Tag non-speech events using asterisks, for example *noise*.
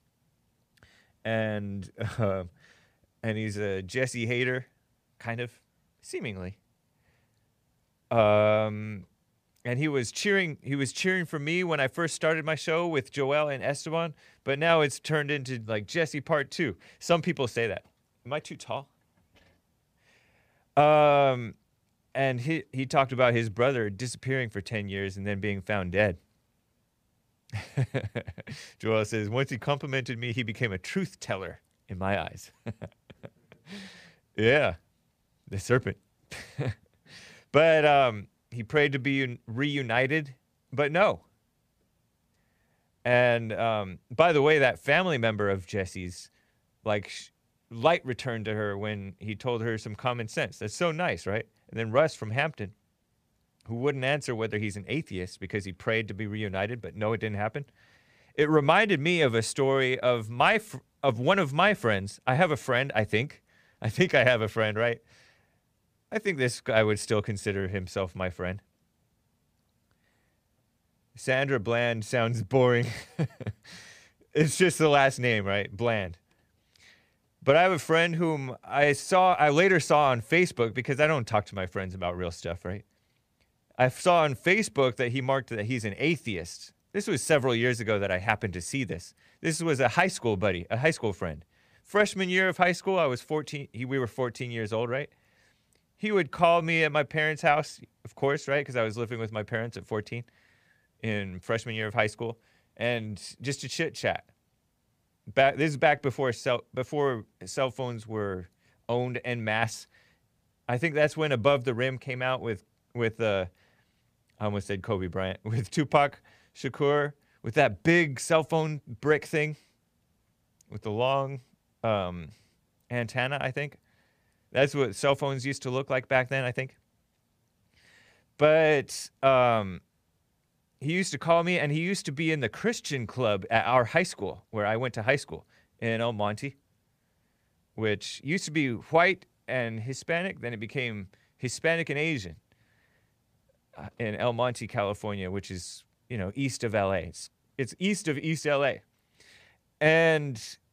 And uh, and he's a Jesse hater, kind of, seemingly. Um, and he was cheering, he was cheering for me when I first started my show with Joel and Esteban, but now it's turned into like Jesse Part two. Some people say that. Am I too tall? Um, and he, he talked about his brother disappearing for 10 years and then being found dead. *laughs* Joel says, once he complimented me, he became a truth- teller in my eyes. *laughs* yeah, the serpent *laughs* But um he prayed to be reunited, but no. And um, by the way, that family member of Jesse's like light returned to her when he told her some common sense. That's so nice, right? And then Russ from Hampton, who wouldn't answer whether he's an atheist because he prayed to be reunited, but no, it didn't happen. It reminded me of a story of my fr- of one of my friends. I have a friend, I think I think I have a friend, right? i think this guy would still consider himself my friend sandra bland sounds boring *laughs* it's just the last name right bland but i have a friend whom i saw i later saw on facebook because i don't talk to my friends about real stuff right i saw on facebook that he marked that he's an atheist this was several years ago that i happened to see this this was a high school buddy a high school friend freshman year of high school i was 14 he, we were 14 years old right he would call me at my parents' house, of course, right? Because I was living with my parents at 14 in freshman year of high school and just to chit chat. This is back before cell, before cell phones were owned en masse. I think that's when Above the Rim came out with, with uh, I almost said Kobe Bryant, with Tupac Shakur, with that big cell phone brick thing with the long um, antenna, I think. That's what cell phones used to look like back then, I think. But um, he used to call me, and he used to be in the Christian club at our high school, where I went to high school in El Monte, which used to be white and Hispanic. Then it became Hispanic and Asian uh, in El Monte, California, which is, you know, east of LA. It's, it's east of East LA. And.